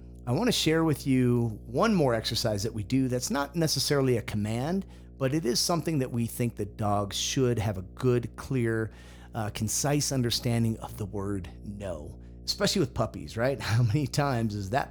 I want to share with you one more exercise that we do that's not necessarily a command, but it is something that we think that dogs should have a good, clear, uh, concise understanding of the word no. Especially with puppies, right? How many times is that